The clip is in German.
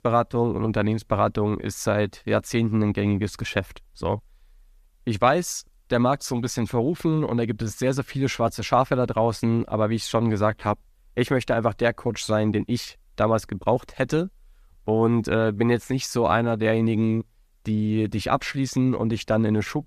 und eine Unternehmensberatung ist seit Jahrzehnten ein gängiges Geschäft. So. Ich weiß, der Markt ist so ein bisschen verrufen und da gibt es sehr, sehr viele schwarze Schafe da draußen, aber wie ich schon gesagt habe, ich möchte einfach der Coach sein, den ich damals gebraucht hätte. Und äh, bin jetzt nicht so einer derjenigen, die dich abschließen und dich dann in eine